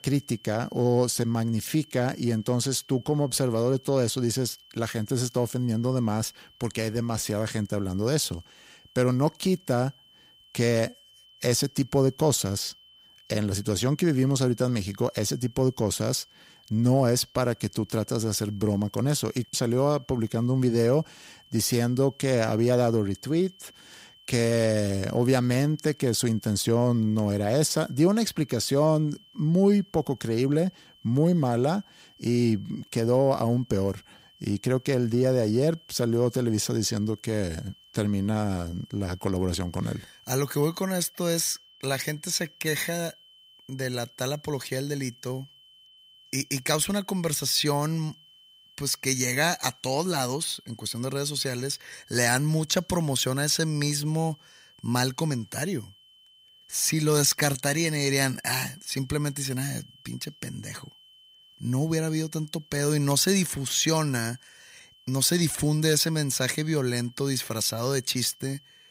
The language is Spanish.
crítica o se magnifica y entonces tú como observador de todo eso dices, la gente se está ofendiendo de más porque hay demasiada gente hablando de eso. Pero no quita que ese tipo de cosas, en la situación que vivimos ahorita en México, ese tipo de cosas, no es para que tú tratas de hacer broma con eso. Y salió publicando un video diciendo que había dado retweet, que obviamente que su intención no era esa. Dio una explicación muy poco creíble, muy mala, y quedó aún peor. Y creo que el día de ayer salió Televisa diciendo que termina la colaboración con él. A lo que voy con esto es, la gente se queja de la tal apología del delito. Y causa una conversación, pues que llega a todos lados en cuestión de redes sociales. Le dan mucha promoción a ese mismo mal comentario. Si lo descartarían, irían, ah", simplemente dicen, ah, pinche pendejo. No hubiera habido tanto pedo y no se difusiona, no se difunde ese mensaje violento, disfrazado de chiste